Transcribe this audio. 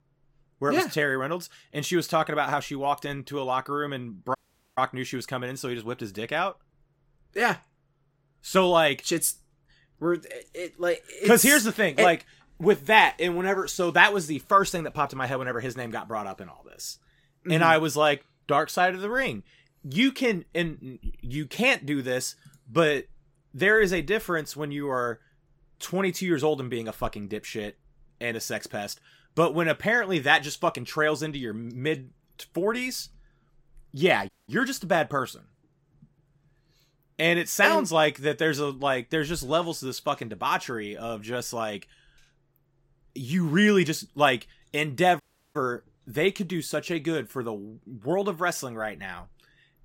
where yeah. it was terry reynolds and she was talking about how she walked into a locker room and brock knew she was coming in so he just whipped his dick out yeah so like it's we're it, it, like because here's the thing it, like with that and whenever so that was the first thing that popped in my head whenever his name got brought up in all this mm-hmm. and i was like dark side of the ring you can and you can't do this but there is a difference when you are 22 years old and being a fucking dipshit and a sex pest but when apparently that just fucking trails into your mid 40s, yeah, you're just a bad person. And it sounds like that there's a like there's just levels to this fucking debauchery of just like you really just like endeavor they could do such a good for the world of wrestling right now